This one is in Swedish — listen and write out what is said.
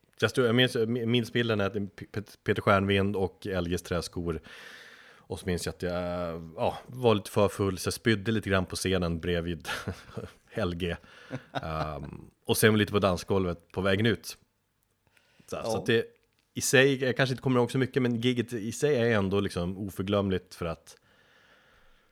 just to, jag minns, minns bilden att Peter Stjärnvind och l träskor. Och så minns jag att jag ja, var lite för full, så jag spydde lite grann på scenen bredvid Helge. um, och sen var jag lite på dansgolvet på väg ut. Så, oh. så att det, i sig, jag kanske inte kommer ihåg så mycket, men giget i sig är ändå liksom oförglömligt för att...